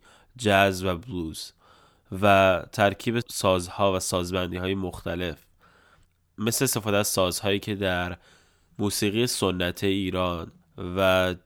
جاز و بلوز و ترکیب سازها و سازبندی های مختلف مثل استفاده از سازهایی که در موسیقی سنت ایران و